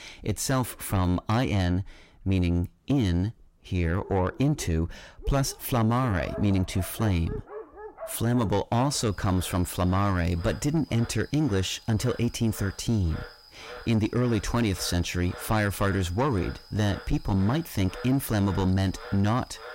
itself from in, meaning in. Here or into, plus flammare meaning to flame. Flammable also comes from flammare but didn't enter English until 1813. In the early 20th century, firefighters worried that people might think inflammable meant not